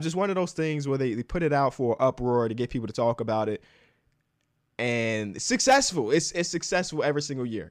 just one of those things where they, they put it out for uproar to get people to talk about it. And successful. It's it's successful every single year.